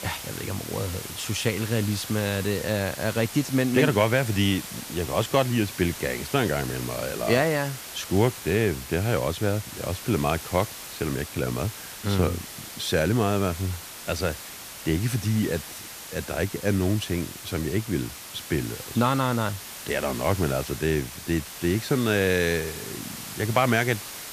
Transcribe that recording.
ja, jeg ved ikke om ordet er. socialrealisme er, det, er, er rigtigt. Men, det kan det da godt være, fordi jeg kan også godt lide at spille gangster en gang imellem mig. Eller ja, ja. Skurk, det, det, har jeg også været. Jeg har også spillet meget kok, selvom jeg ikke kan lave mad. Mm. Så særlig meget i hvert fald. Altså, det er ikke fordi, at, at der ikke er nogen ting, som jeg ikke vil spille. Altså. Nej, nej, nej. Det er der nok, men altså, det, det, det, det er ikke sådan... Øh, jeg kan bare mærke, at,